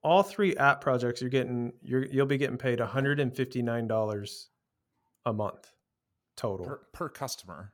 all three app projects you're getting you're you'll be getting paid 159 dollars a month total per, per customer